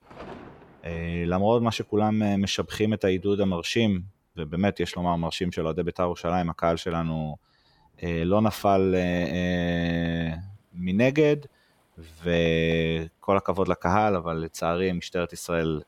למרות מה שכולם משבחים את העידוד המרשים, ובאמת יש לומר מרשים של אוהדי בית"ר ירושלים, הקהל שלנו לא נפל מנגד וכל הכבוד לקהל, אבל לצערי משטרת ישראל